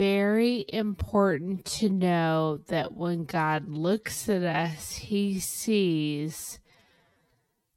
important to know that when god looks at us he sees